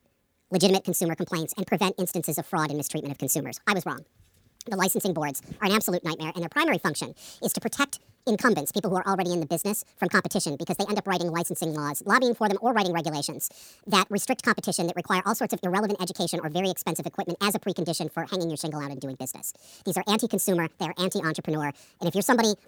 legitimate consumer complaints and prevent instances of fraud and mistreatment of consumers i was wrong the licensing boards are an absolute nightmare and their primary function is to protect incumbents people who are already in the business from competition because they end up writing licensing laws lobbying for them or writing regulations that restrict competition that require all sorts of irrelevant education or very expensive equipment as a precondition for hanging your shingle out and doing business these are anti-consumer they are anti-entrepreneur and if you're somebody